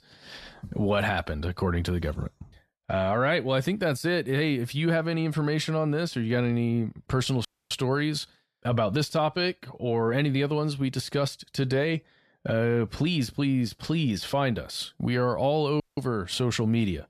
what happened according to the government. Uh, all right. Well, I think that's it. Hey, if you have any information on this, or you got any personal stories about this topic, or any of the other ones we discussed today. Uh, please, please, please find us. We are all over social media.